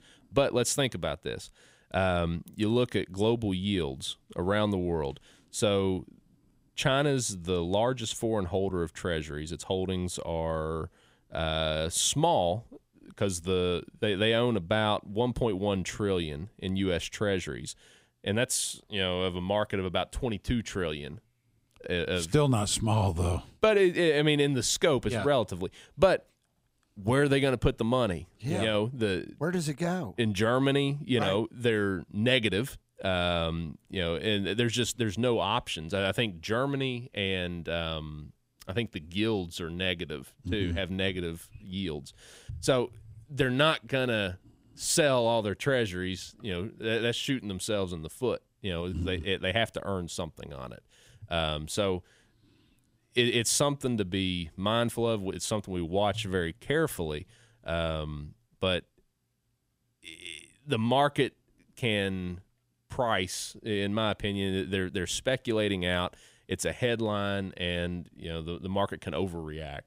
But let's think about this. Um, you look at global yields around the world. So, China's the largest foreign holder of treasuries. Its holdings are uh, small because the they, they own about one point one trillion in U.S. treasuries, and that's you know of a market of about twenty two trillion. Of, Still not small though. But it, it, I mean, in the scope, it's yeah. relatively but. Where are they going to put the money? Yeah. You know the where does it go in Germany? You right. know they're negative. Um, you know, and there's just there's no options. I think Germany and um, I think the guilds are negative too. Mm-hmm. Have negative yields, so they're not going to sell all their treasuries. You know that's shooting themselves in the foot. You know mm-hmm. they they have to earn something on it. Um, so. It's something to be mindful of. It's something we watch very carefully, um, but the market can price, in my opinion, they're they're speculating out. It's a headline, and you know the, the market can